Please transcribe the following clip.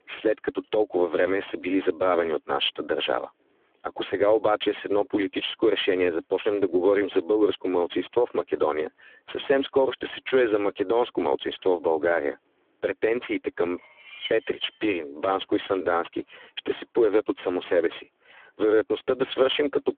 след като толкова време са били забравени от нашата държава. Ако сега обаче с едно политическо решение започнем да говорим за българско мълцинство в Македония, съвсем скоро ще се чуе за македонско мълцинство в България. Претенциите към Петрич, Пирин, Банско и Сандански ще се появят от само себе си. Вероятността да свършим като